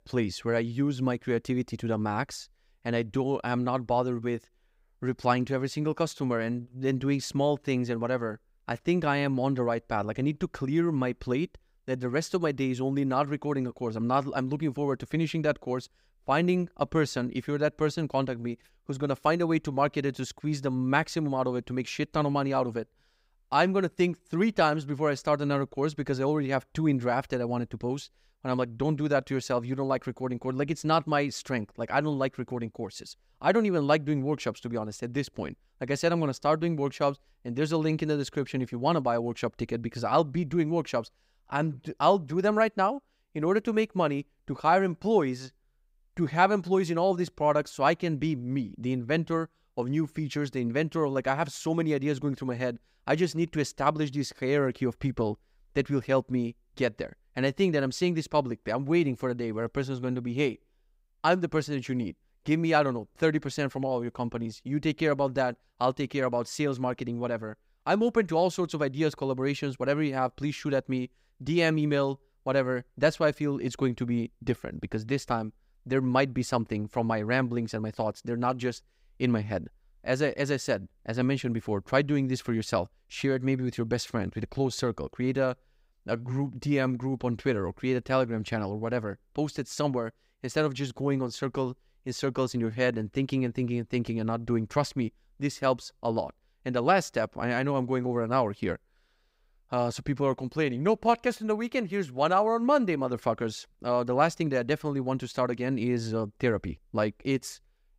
place where I use my creativity to the max and I don't, I'm not bothered with replying to every single customer and then doing small things and whatever. I think I am on the right path like I need to clear my plate that the rest of my day is only not recording a course I'm not I'm looking forward to finishing that course finding a person if you're that person contact me who's going to find a way to market it to squeeze the maximum out of it to make shit ton of money out of it I'm gonna think three times before I start another course because I already have two in draft that I wanted to post. And I'm like, don't do that to yourself. You don't like recording course. Like it's not my strength. Like I don't like recording courses. I don't even like doing workshops to be honest. At this point, like I said, I'm gonna start doing workshops. And there's a link in the description if you want to buy a workshop ticket because I'll be doing workshops. And I'll do them right now in order to make money to hire employees, to have employees in all of these products so I can be me, the inventor. Of new features, the inventor of like, I have so many ideas going through my head. I just need to establish this hierarchy of people that will help me get there. And I think that I'm saying this publicly. I'm waiting for a day where a person is going to be, hey, I'm the person that you need. Give me, I don't know, 30% from all of your companies. You take care about that. I'll take care about sales, marketing, whatever. I'm open to all sorts of ideas, collaborations, whatever you have, please shoot at me, DM, email, whatever. That's why I feel it's going to be different because this time there might be something from my ramblings and my thoughts. They're not just. In my head, as I as I said, as I mentioned before, try doing this for yourself. Share it maybe with your best friend, with a close circle. Create a a group DM group on Twitter or create a Telegram channel or whatever. Post it somewhere instead of just going on circle in circles in your head and thinking and thinking and thinking and not doing. Trust me, this helps a lot. And the last step, I, I know I'm going over an hour here, uh, so people are complaining. No podcast in the weekend. Here's one hour on Monday, motherfuckers. Uh, the last thing that I definitely want to start again is uh, therapy. Like it's